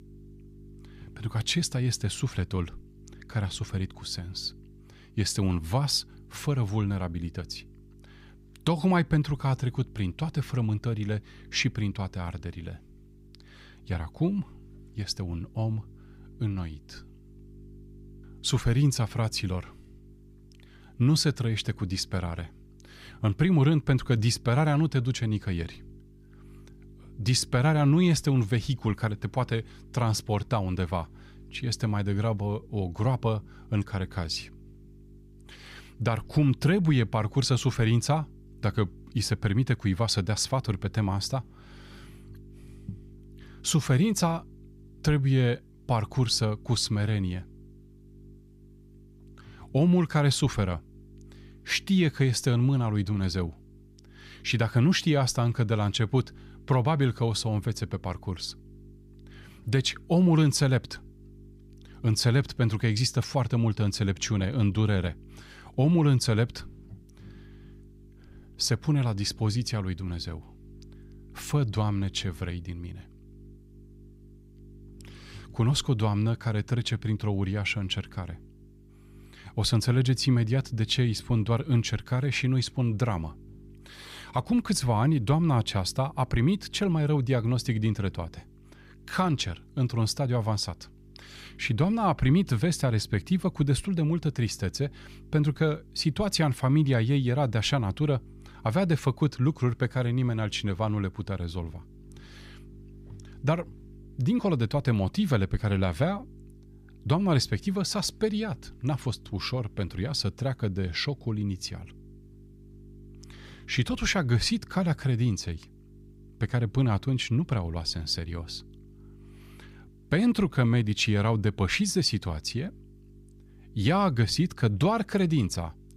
Pentru că acesta este Sufletul care a suferit cu sens. Este un vas fără vulnerabilități. Tocmai pentru că a trecut prin toate frământările și prin toate arderile. Iar acum. Este un om înnoit. Suferința fraților nu se trăiește cu disperare. În primul rând, pentru că disperarea nu te duce nicăieri. Disperarea nu este un vehicul care te poate transporta undeva, ci este mai degrabă o groapă în care cazi. Dar cum trebuie parcursă suferința, dacă îi se permite cuiva să dea sfaturi pe tema asta, suferința. Trebuie parcursă cu smerenie. Omul care suferă știe că este în mâna lui Dumnezeu. Și dacă nu știe asta încă de la început, probabil că o să o învețe pe parcurs. Deci, omul înțelept, înțelept pentru că există foarte multă înțelepciune, în durere, omul înțelept se pune la dispoziția lui Dumnezeu. Fă, Doamne, ce vrei din mine. Cunosc o doamnă care trece printr-o uriașă încercare. O să înțelegeți imediat de ce îi spun doar încercare și nu îi spun dramă. Acum câțiva ani, doamna aceasta a primit cel mai rău diagnostic dintre toate: cancer, într-un stadiu avansat. Și doamna a primit vestea respectivă cu destul de multă tristețe, pentru că situația în familia ei era de așa natură, avea de făcut lucruri pe care nimeni altcineva nu le putea rezolva. Dar, Dincolo de toate motivele pe care le avea, doamna respectivă s-a speriat. N-a fost ușor pentru ea să treacă de șocul inițial. Și totuși a găsit calea credinței, pe care până atunci nu prea o luase în serios. Pentru că medicii erau depășiți de situație, ea a găsit că doar credința